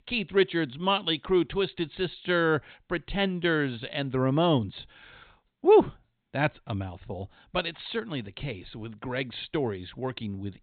Keith Richards, Motley Crue, Twisted Sister, Pretenders, and the Ramones. Woo! That's a mouthful, but it's certainly the case with Greg's stories working with